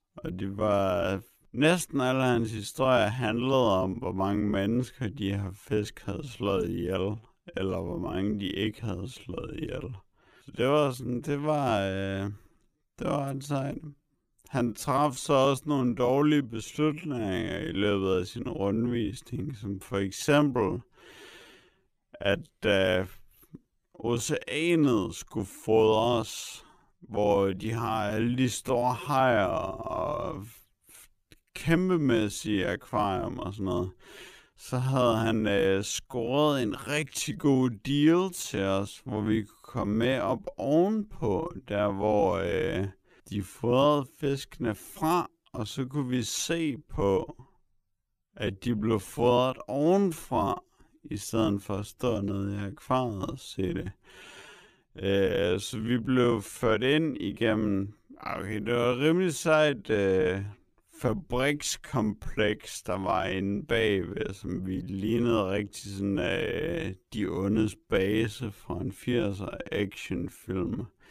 Og det var næsten alle hans historier handlede om, hvor mange mennesker de har fisk havde slået ihjel, eller hvor mange de ikke havde slået ihjel. Så det var sådan, det var, øh, det var et sejt. Han træffede så også nogle dårlige beslutninger i løbet af sin rundvisning, som for eksempel, at øh, oceanet skulle os, hvor de har alle de store hajer, og kæmpemæssige akvarium og sådan noget, så havde han øh, scoret en rigtig god deal til os, hvor vi kunne komme med op ovenpå, der hvor øh, de fodrede fiskene fra, og så kunne vi se på, at de blev fodret ovenfra, i stedet for at stå nede i akvariet og se det. Øh, så vi blev ført ind igennem, okay, det var rimelig sejt, øh fabrikskompleks, der var inde bagved, som vi lignede rigtig sådan uh, de åndes base fra en 80'er actionfilm,